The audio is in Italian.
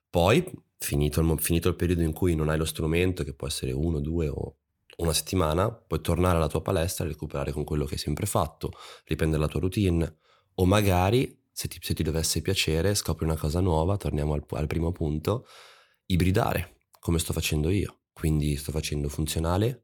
poi, finito il, mo- finito il periodo in cui non hai lo strumento, che può essere uno, due o una settimana, puoi tornare alla tua palestra e recuperare con quello che hai sempre fatto, riprendere la tua routine o magari... Se ti, se ti dovesse piacere, scopri una cosa nuova, torniamo al, al primo punto, ibridare, come sto facendo io. Quindi sto facendo funzionale,